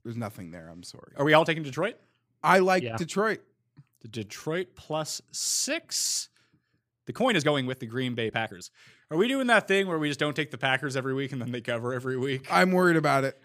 there's nothing there. I'm sorry. Are we all taking Detroit? I like yeah. Detroit. The Detroit plus six. The coin is going with the Green Bay Packers. Are we doing that thing where we just don't take the Packers every week and then they cover every week? I'm worried about it.